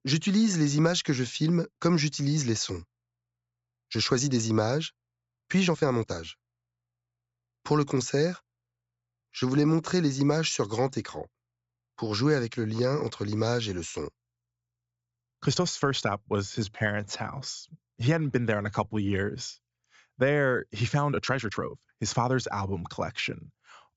J'utilise les images que je filme comme j'utilise les sons. Je choisis des images, puis j'en fais un montage. Pour le concert, je voulais montrer les images sur grand écran, pour jouer avec le lien entre l'image et le son. Christophe's first stop was his parents' house. He hadn't been there in a couple of years. There, he found a treasure trove, his father's album collection.